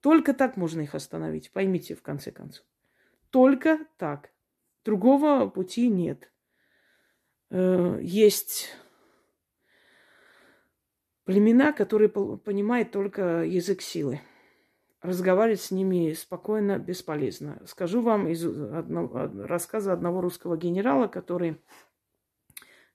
Только так можно их остановить. Поймите, в конце концов. Только так. Другого пути нет. Есть племена, которые понимают только язык силы. Разговаривать с ними спокойно, бесполезно. Скажу вам из одного, рассказа одного русского генерала, который